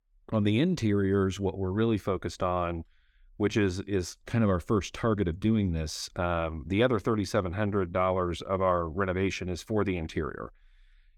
On the interiors, what we're really focused on which is, is kind of our first target of doing this um, the other $3700 of our renovation is for the interior